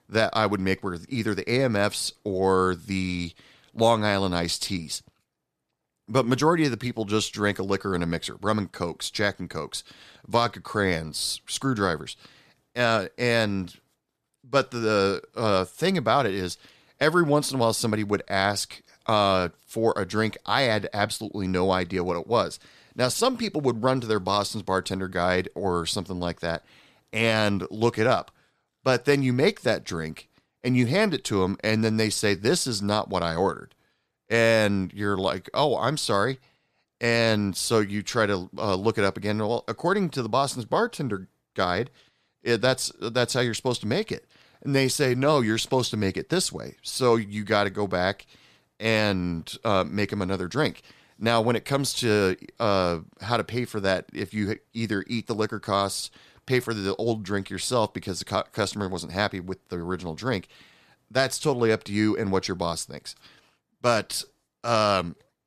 that i would make were either the amfs or the long island iced teas but majority of the people just drank a liquor in a mixer rum and cokes jack and cokes vodka crayons, screwdrivers uh, and but the uh, thing about it is Every once in a while, somebody would ask uh, for a drink. I had absolutely no idea what it was. Now, some people would run to their Boston's bartender guide or something like that and look it up. But then you make that drink and you hand it to them, and then they say, "This is not what I ordered." And you're like, "Oh, I'm sorry." And so you try to uh, look it up again. Well, according to the Boston's bartender guide, it, that's that's how you're supposed to make it. And they say, no, you're supposed to make it this way. So you got to go back and uh, make them another drink. Now, when it comes to uh, how to pay for that, if you either eat the liquor costs, pay for the old drink yourself because the co- customer wasn't happy with the original drink, that's totally up to you and what your boss thinks. But um,